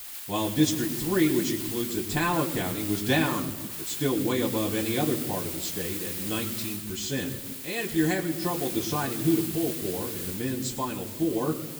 while District 3, which includes Attala County, was down, but still way above any other part of the state at 19%. And if you're having trouble deciding who to pull for in the men's final four,